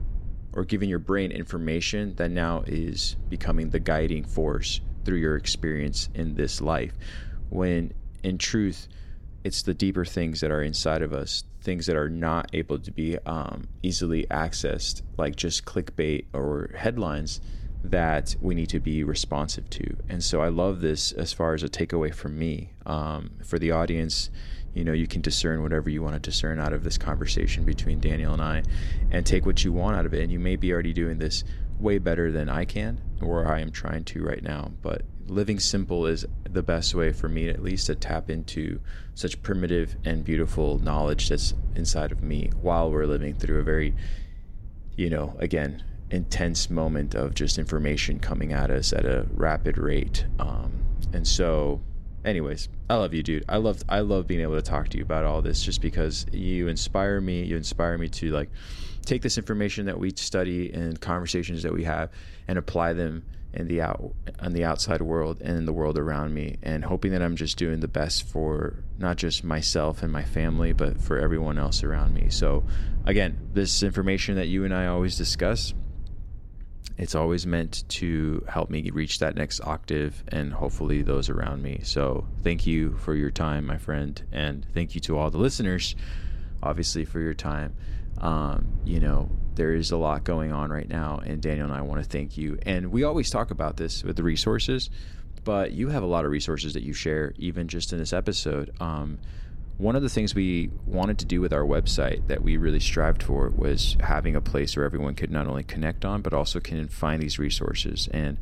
or giving your brain information that now is becoming the guiding force through your experience in this life, when in truth, it's the deeper things that are inside of us, things that are not able to be um, easily accessed, like just clickbait or headlines. That we need to be responsive to. And so I love this as far as a takeaway from me. Um, for the audience, you know, you can discern whatever you want to discern out of this conversation between Daniel and I and take what you want out of it. And you may be already doing this way better than I can or I am trying to right now. But living simple is the best way for me, at least, to tap into such primitive and beautiful knowledge that's inside of me while we're living through a very, you know, again, Intense moment of just information coming at us at a rapid rate, um, and so, anyways, I love you, dude. I love I love being able to talk to you about all this, just because you inspire me. You inspire me to like take this information that we study and conversations that we have, and apply them in the out on the outside world and in the world around me, and hoping that I'm just doing the best for not just myself and my family, but for everyone else around me. So, again, this information that you and I always discuss it's always meant to help me reach that next octave and hopefully those around me so thank you for your time my friend and thank you to all the listeners obviously for your time um you know there is a lot going on right now and daniel and i want to thank you and we always talk about this with the resources but you have a lot of resources that you share even just in this episode um one of the things we wanted to do with our website that we really strived for was having a place where everyone could not only connect on but also can find these resources and